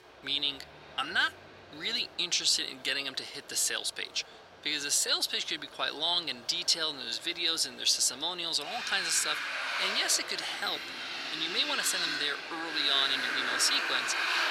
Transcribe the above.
meaning I'm not really interested in getting them to hit the sales page. Because the sales page could be quite long and detailed and there's videos and there's testimonials and all kinds of stuff. And yes, it could help. And you may want to send them there early on in your email sequence.